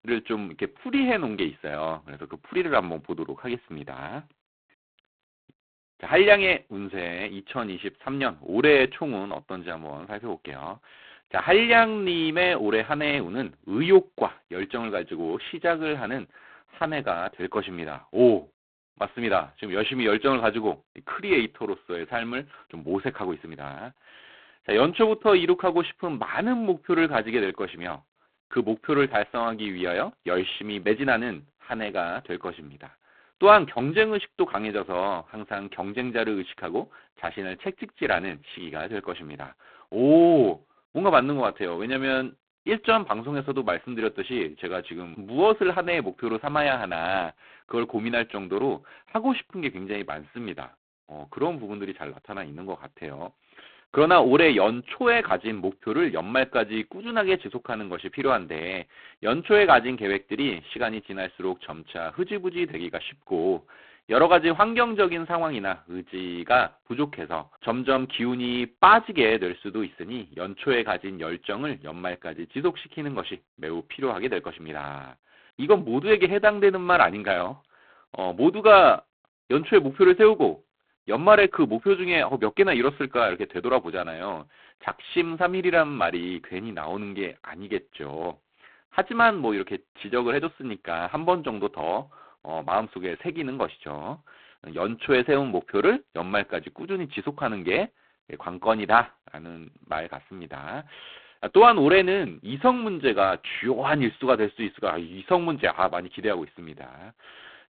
좀 이렇게 풀이해 놓은 게 있어요. 그래서 그 풀이를 한번 보도록 하겠습니다. 자, 한량의 운세 2023년 올해의 총은 어떤지 한번 살펴볼게요. 자 한량님의 올해 한해의 운은 의욕과 열정을 가지고 시작을 하는 한해가 될 것입니다. 오 맞습니다. 지금 열심히 열정을 가지고 크리에이터로서의 삶을 좀 모색하고 있습니다. 자, 연초부터 이룩하고 싶은 많은 목표를 가지게 될 것이며 그 목표를 달성하기 위하여 열심히 매진하는 한해가 될 것입니다. 또한 경쟁의식도 강해져서 항상 경쟁자를 의식하고 자신을 책찍질하는 시기가 될 것입니다. 오 뭔가 맞는 것 같아요. 왜냐하면 일전 방송에서도 말씀드렸듯이 제가 지금 무엇을 하 해의 목표로 삼아야 하나 그걸 고민할 정도로 하고 싶은 게 굉장히 많습니다. 어 그런 부분들이 잘 나타나 있는 것 같아요. 그러나 올해 연초에 가진 목표를 연말까지 꾸준하게 지속하는 것이 필요한데, 연초에 가진 계획들이 시간이 지날수록 점차 흐지부지 되기가 쉽고 여러 가지 환경적인 상황이나 의지가 부족해서 점점 기운이 빠지게 될 수도 있으니 연초에 가진 열정을 연말까지 지속시키는 것이 매우 필요하게 될 것입니다. 이건 모두에게 해당되는 말 아닌가요? 어, 모두가 연초에 목표를 세우고 연말에 그 목표 중에 몇 개나 이뤘을까 이렇게 되돌아보잖아요. 작심 삼일이란 말이 괜히 나오는 게 아니겠죠. 하지만 뭐 이렇게 지적을 해줬으니까 한번 정도 더, 마음속에 새기는 것이죠. 연초에 세운 목표를 연말까지 꾸준히 지속하는 게 관건이다. 라는 말 같습니다. 또한 올해는 이성 문제가 주요한 일수가 될수 있을까요? 이성 문제, 아, 많이 기대하고 있습니다.